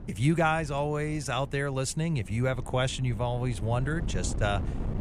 if you guys always out there listening if you have a question you've always wondered just uh,